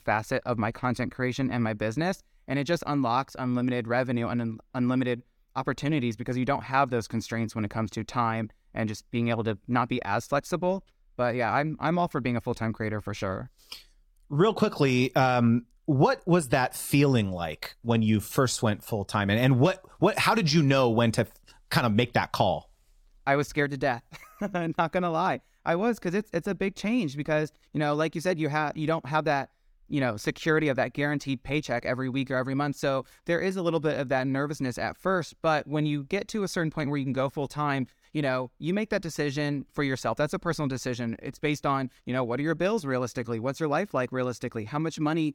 facet of my content creation and my business and it just unlocks unlimited revenue and un- unlimited opportunities because you don't have those constraints when it comes to time and just being able to not be as flexible but yeah i'm i'm all for being a full-time creator for sure real quickly um, what was that feeling like when you first went full-time and and what what how did you know when to f- kind of make that call i was scared to death not going to lie I was cuz it's it's a big change because you know like you said you have you don't have that you know security of that guaranteed paycheck every week or every month so there is a little bit of that nervousness at first but when you get to a certain point where you can go full time you know you make that decision for yourself that's a personal decision it's based on you know what are your bills realistically what's your life like realistically how much money